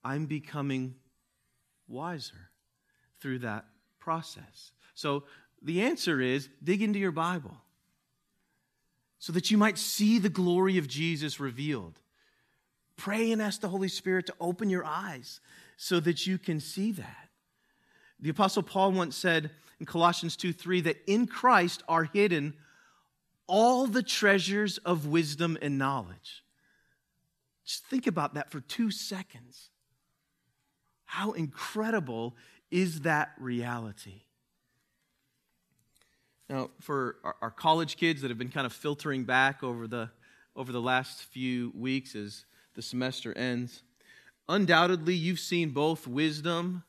I'm becoming wiser through that process. So the answer is dig into your Bible so that you might see the glory of Jesus revealed pray and ask the holy spirit to open your eyes so that you can see that the apostle paul once said in colossians 2:3 that in christ are hidden all the treasures of wisdom and knowledge just think about that for 2 seconds how incredible is that reality now for our college kids that have been kind of filtering back over the over the last few weeks as the semester ends undoubtedly you've seen both wisdom